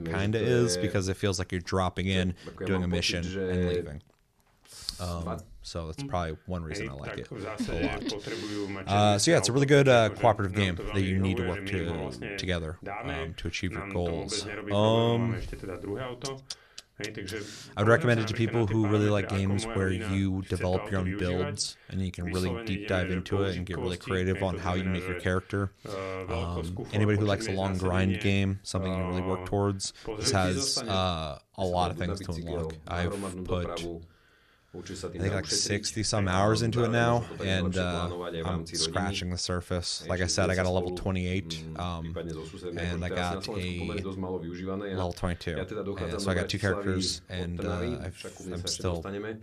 kinda is because it feels like you're dropping in, doing a mission, and leaving. Um, so that's probably one reason I like it a lot. uh, so yeah, it's a really good uh, cooperative game that you need to work to together. Um, to achieve your goals um, i would recommend it to people who really like games where you develop your own builds and you can really deep dive into it and get really creative on how you make your character um, anybody who likes a long grind game something you really work towards this has uh, a lot of things to unlock i've put i think like 60 some hours into it now and uh, i'm scratching the surface like i said i got a level 28 um, and I got a level 22. Uh, so I got two characters, and uh, I've, I'm still